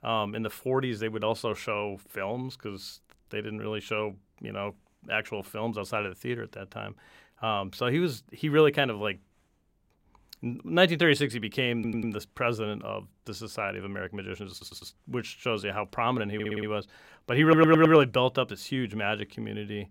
um, in the 40s they would also show films because they didn't really show you know actual films outside of the theater at that time um, so he was he really kind of like in 1936, he became the president of the Society of American Magicians, which shows you how prominent he was. But he really built up this huge magic community